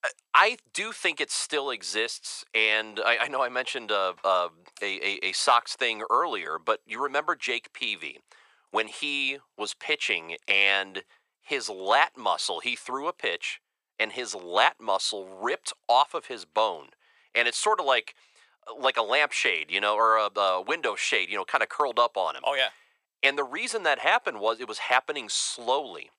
I do think it still exists, and I, I know I mentioned uh, uh, a, a a Sox thing earlier, but you remember Jake Peavy when he was pitching and. His lat muscle. He threw a pitch, and his lat muscle ripped off of his bone. And it's sort of like, like a lampshade, you know, or a, a window shade, you know, kind of curled up on him. Oh yeah. And the reason that happened was it was happening slowly,